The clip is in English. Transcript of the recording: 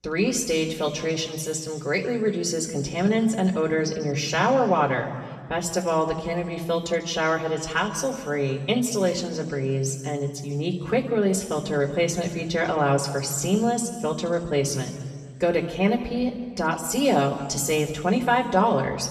3-stage filtration system greatly reduces contaminants and odors in your shower water. Best of all, the Canopy filtered showerhead is hassle-free. Installation's a breeze, and its unique quick-release filter replacement feature allows for seamless filter replacement. Go to canopy.co to save